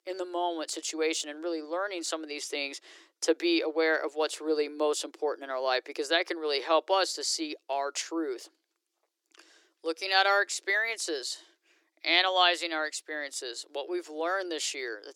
in the moment situation and really learning some of these things to be aware of what's really most important in our life because that can really help us to see our truth looking at our experiences analyzing our experiences what we've learned this year the